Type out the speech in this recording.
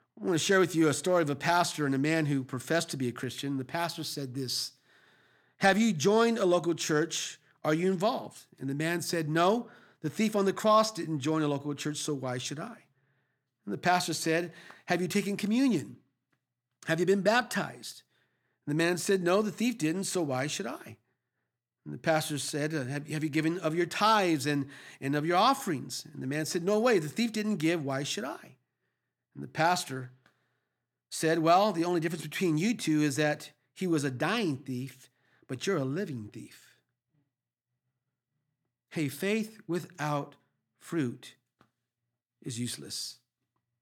i want to share with you a story of a pastor and a man who professed to be a christian. the pastor said this, have you joined a local church? are you involved? and the man said, no, the thief on the cross didn't join a local church, so why should i? and the pastor said, have you taken communion? Have you been baptized? And the man said, no, the thief didn't, so why should I? And the pastor said, have you given of your tithes and of your offerings? And the man said, no way, the thief didn't give, why should I? And the pastor said, well, the only difference between you two is that he was a dying thief, but you're a living thief. Hey, faith without fruit is useless.